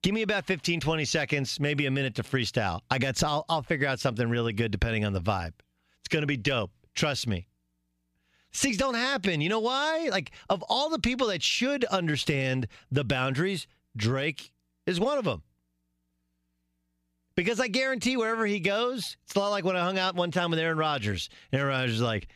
give me about 15 20 seconds maybe a minute to freestyle i got I'll, I'll figure out something really good depending on the vibe it's gonna be dope trust me These things don't happen you know why like of all the people that should understand the boundaries drake is one of them because I guarantee wherever he goes, it's a lot like when I hung out one time with Aaron Rodgers. And Aaron Rodgers is like,